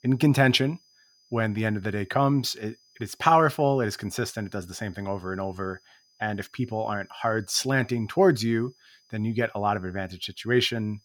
in contention when the end of the day comes. It, it is powerful. It is consistent. It does the same thing over and over. And if people aren't hard slanting towards you, then you get a lot of advantage situation.